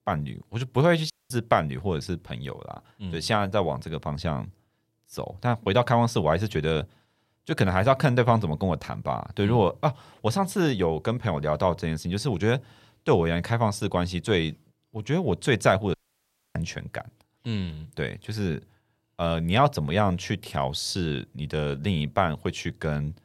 伴侣，我就不会去制伴侣或者是朋友啦，嗯、对，现在在往这个方向走，但回到开放式，我还是觉得，就可能还是要看对方怎么跟我谈吧，对，如果、嗯、啊，我上次有跟朋友聊到这件事情，就是我觉得对我而言，开放式关系最，我觉得我最在乎的安全感。嗯，对，就是呃，你要怎么样去调试你的另一半会去跟